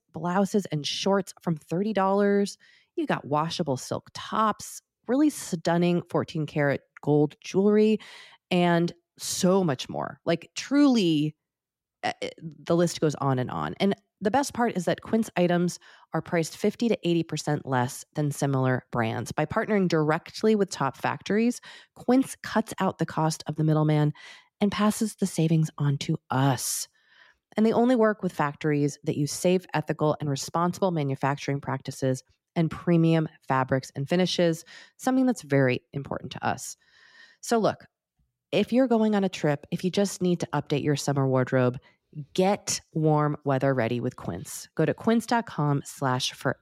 blouses and shorts from $30 you got washable silk tops really stunning 14 karat gold jewelry and so much more. Like, truly, the list goes on and on. And the best part is that Quince items are priced 50 to 80% less than similar brands. By partnering directly with top factories, Quince cuts out the cost of the middleman and passes the savings on to us. And they only work with factories that use safe, ethical, and responsible manufacturing practices and premium fabrics and finishes, something that's very important to us. So, look, if you're going on a trip if you just need to update your summer wardrobe get warm weather ready with quince go to quince.com slash